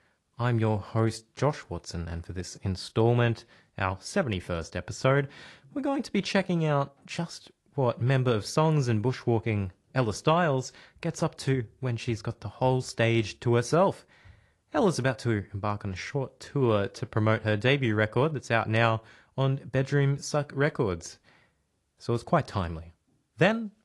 I'm your host, Josh Watson, and for this installment, our 71st episode, we're going to be checking out just what member of Songs and Bushwalking Ella Styles gets up to when she's got the whole stage to herself. Ella's is about to embark on a short tour to promote her debut record that's out now on bedroom suck records. so it's quite timely. then